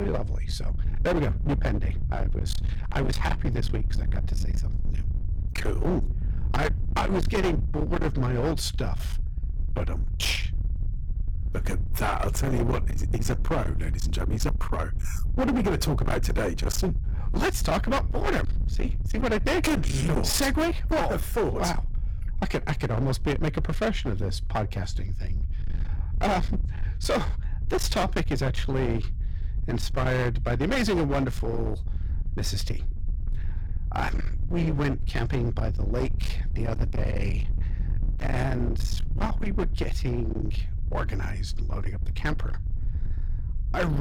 lovely. So there we go. New pen day. I was I was happy this week because I got to say something new. Cool. I I was getting bored of my old stuff. But um, look at that. I'll tell you what. He's, he's a pro, ladies and gentlemen. He's a pro. What are we going to talk about today, Justin? Let's talk about boredom. See, see what I did. Good lord. Segway. What oh, a thought. Wow. I could, I could almost be, make a profession of this podcasting thing. Um, so, this topic is actually inspired by the amazing and wonderful Mrs. T. Um, we went camping by the lake the other day, and while we were getting organized and loading up the camper, I